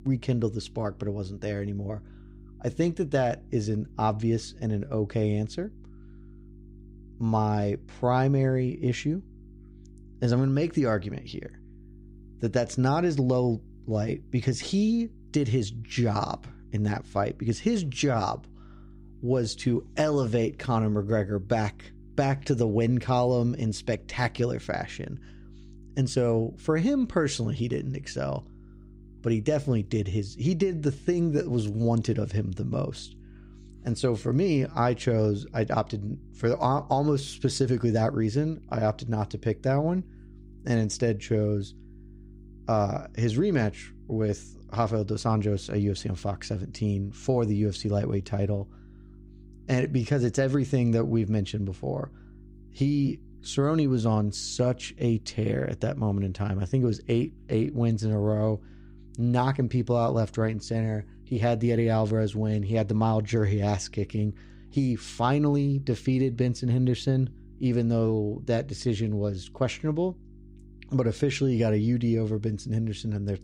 rekindle the spark but it wasn't there anymore. I think that that is an obvious and an okay answer. My primary issue is I'm going to make the argument here that that's not his low light because he did his job in that fight because his job was to elevate Conor McGregor back back to the win column in spectacular fashion. And so for him personally he didn't excel, but he definitely did his he did the thing that was wanted of him the most. And so for me, I chose I opted for the, almost specifically that reason. I opted not to pick that one. And instead chose uh, his rematch with Rafael dos Anjos at UFC on Fox 17 for the UFC lightweight title, and it, because it's everything that we've mentioned before, he Cerrone was on such a tear at that moment in time. I think it was eight eight wins in a row, knocking people out left, right, and center. He had the Eddie Alvarez win. He had the mild jury ass kicking. He finally defeated Benson Henderson, even though that decision was questionable. But officially, you got a UD over Benson Henderson and their